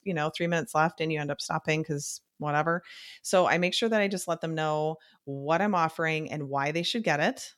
you know, three minutes left and you end up stopping because whatever. So I make sure that I just let them know what I'm offering and why they should get it